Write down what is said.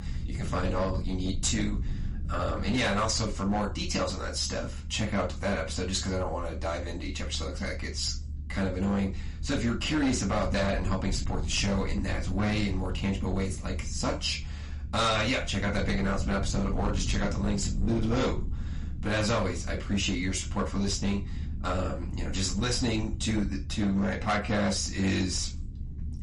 you can find all you need to um, and yeah and also for more details on that stuff check out that episode just because i don't want to dive into each episode it looks like it's Kind of annoying. So, if you're curious about that and helping support the show in that way, in more tangible ways, like such, uh yeah, check out that big announcement episode, or just check out the links below. But as always, I appreciate your support for listening. Um, You know, just listening to the, to my podcast is